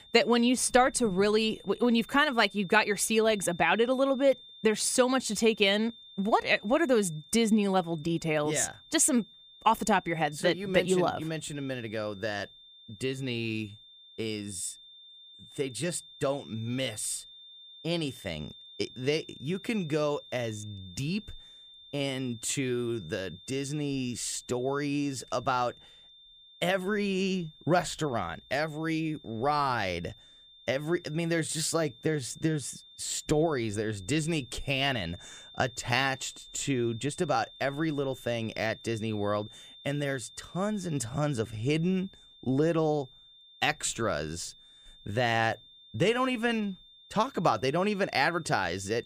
that when you start to really when you've kind of like you've got your sea legs about it a little bit, there's so much to take in. What what are those Disney level details? Yeah. just some off the top of your heads so that, you that you love. You mentioned a minute ago that Disney is, they just don't miss anything. It, they you can go as deep into the Disney stories about every restaurant, every ride, every. I mean, there's just like there's there's stories. there's Disney Canon attached to just about every little thing at Disney World and there's tons and tons of hidden little extras that they don't even talk about. They don't even advertise